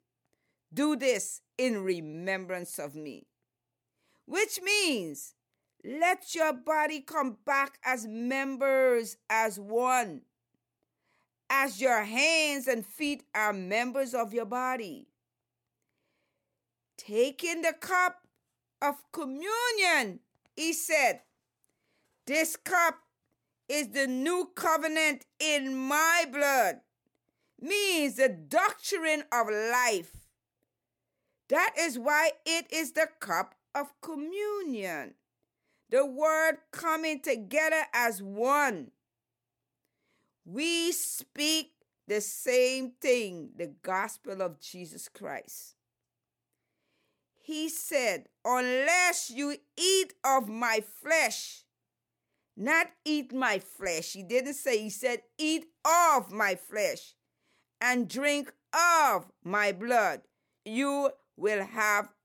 Do this in remembrance of me. Which means, let your body come back as members, as one, as your hands and feet are members of your body. Taking the cup of communion, he said, This cup. Is the new covenant in my blood means the doctrine of life. That is why it is the cup of communion, the word coming together as one. We speak the same thing, the gospel of Jesus Christ. He said, Unless you eat of my flesh, not eat my flesh. He didn't say, he said, eat of my flesh and drink of my blood. You will have